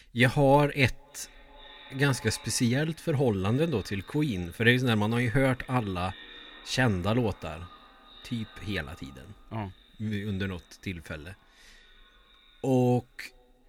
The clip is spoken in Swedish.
jag har ett ganska speciellt förhållande då till Queen För det är ju sådär, man har ju hört alla kända låtar Typ hela tiden Ja under något tillfälle Och